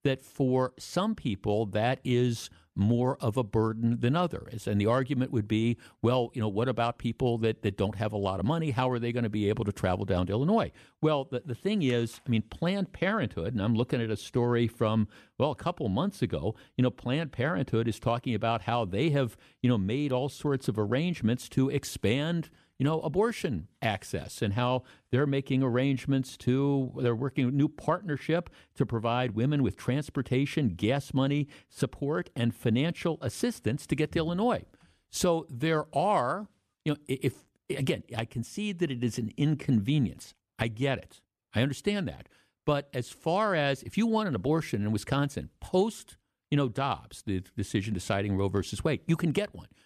that for some people that is more of a burden than others. And the argument would be, well, you know, what about people that, that don't have a lot of money? How are they going to be able to travel down to Illinois? Well, the the thing is, I mean, Planned Parenthood, and I'm looking at a story from well, a couple months ago, you know, Planned Parenthood is talking about how they have, you know, made all sorts of arrangements to expand you know, abortion access and how they're making arrangements to, they're working a new partnership to provide women with transportation, gas money support, and financial assistance to get to Illinois. So there are, you know, if, again, I concede that it is an inconvenience. I get it. I understand that. But as far as, if you want an abortion in Wisconsin, post, you know Dobbs, the decision deciding Roe versus Wade. You can get one.